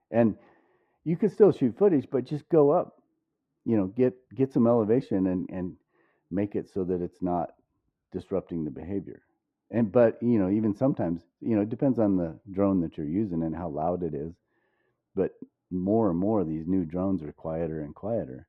And you can still shoot footage, but just go up. You know, get get some elevation and, and make it so that it's not disrupting the behavior. And but, you know, even sometimes, you know, it depends on the drone that you're using and how loud it is. But more and more these new drones are quieter and quieter.